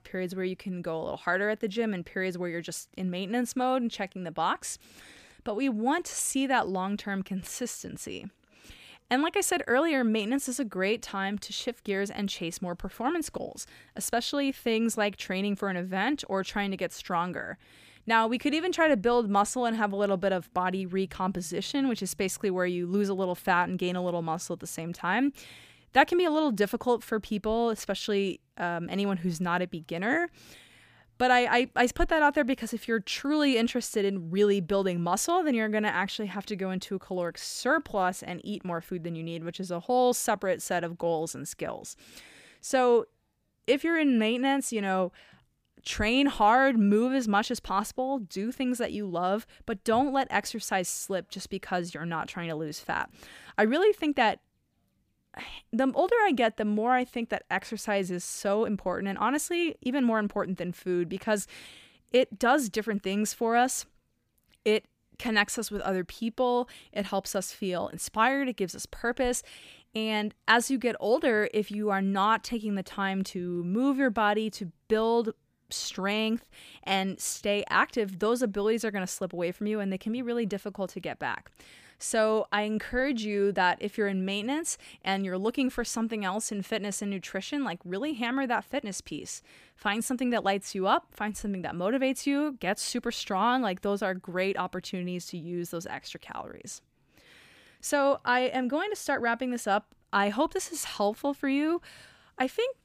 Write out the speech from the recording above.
periods where you can go a little harder at the gym and periods where you're just in maintenance mode and checking the box. But we want to see that long term consistency. And like I said earlier, maintenance is a great time to shift gears and chase more performance goals, especially things like training for an event or trying to get stronger. Now, we could even try to build muscle and have a little bit of body recomposition, which is basically where you lose a little fat and gain a little muscle at the same time. That can be a little difficult for people, especially um, anyone who's not a beginner. But I, I I put that out there because if you're truly interested in really building muscle, then you're gonna actually have to go into a caloric surplus and eat more food than you need, which is a whole separate set of goals and skills. So if you're in maintenance, you know, train hard, move as much as possible, do things that you love, but don't let exercise slip just because you're not trying to lose fat. I really think that the older I get, the more I think that exercise is so important, and honestly, even more important than food because it does different things for us. It connects us with other people, it helps us feel inspired, it gives us purpose. And as you get older, if you are not taking the time to move your body, to build, Strength and stay active, those abilities are going to slip away from you and they can be really difficult to get back. So, I encourage you that if you're in maintenance and you're looking for something else in fitness and nutrition, like really hammer that fitness piece. Find something that lights you up, find something that motivates you, get super strong. Like, those are great opportunities to use those extra calories. So, I am going to start wrapping this up. I hope this is helpful for you. I think